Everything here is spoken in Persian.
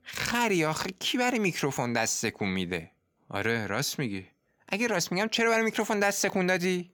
خری آخه کی برای میکروفون دست سکون میده؟ آره راست میگی اگه راست میگم چرا برای میکروفون دست سکون دادی؟